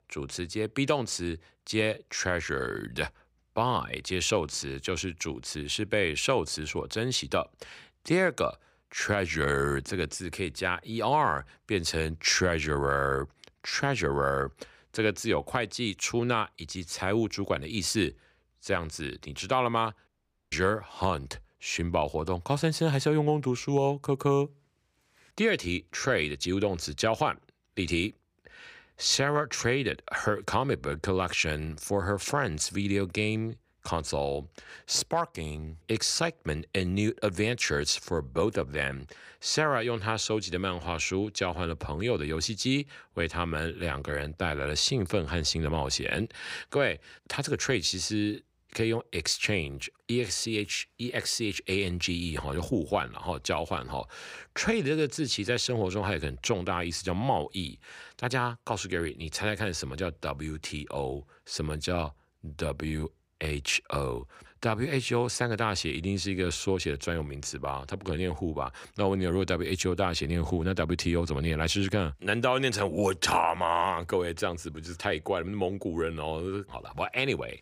主词接 be 动词接 treasured，by 接受词就是主词是被受词所珍惜的。第二个 treasure 这个字可以加 er 变成 treasurer，treasurer tre 这个字有会计、出纳以及财务主管的意思。这样子你知道了吗？Treasure Hunt 寻宝活动，高三生还是要用功读书哦，珂珂。第二题，Trade 及物动词交换例题。Sarah traded her comic book collection for her friend's video game console, sparking excitement and new adventures for both of them. Sarah 用她收集的漫画书交换了朋友的游戏机，为他们两个人带来了兴奋和新的冒险。各位，他这个 Trade 其实。可以用 exchange e x c h e x c h a n g e 哈就互换，然后交换哈 trade 这个字词在生活中还有很重大意思叫贸易。大家告诉 Gary，你猜猜看什么叫 W T O，什么叫 W H O？W H O 三个大写一定是一个缩写的专有名词吧？它不可能念户吧？那我问你，如果 W H O 大写念户，那 W T O 怎么念？来试试看，难道念成乌塔吗？各位这样子不就是太怪？蒙古人哦，好了，不过 anyway